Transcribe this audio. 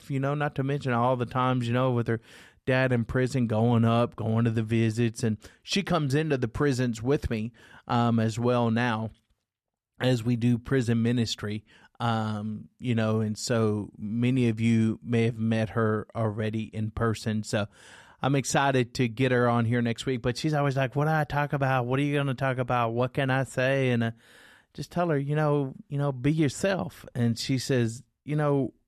you know, not to mention all the times, you know, with her dad in prison, going up, going to the visits. And she comes into the prisons with me, um, as well now as we do prison ministry. Um, you know, and so many of you may have met her already in person. So I'm excited to get her on here next week, but she's always like, what do I talk about? What are you going to talk about? What can I say? And, uh, just tell her, you know, you know, be yourself. And she says, you know,